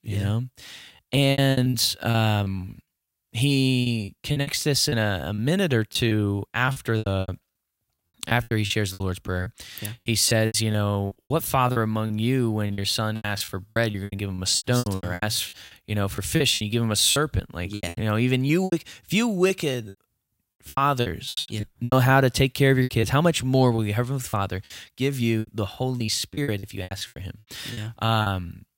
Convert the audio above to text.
you yeah. know and um, he connects this in a, a minute or two after the after he shares the lord's prayer yeah. he says you know what father among you when your son asks for bread you're gonna give him a stone, stone. or ask you know for fish and you give him a serpent like yeah. you know even you if you wicked fathers yeah. know how to take care of your kids how much more will you have from the father give you the holy spirit if you ask for him yeah. um,